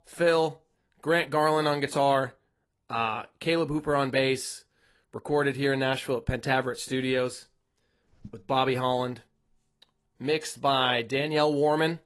Phil, Grant Garland on guitar. Uh, Caleb Hooper on Bass, recorded here in Nashville at Pentaveret Studios with Bobby Holland, mixed by Danielle Warman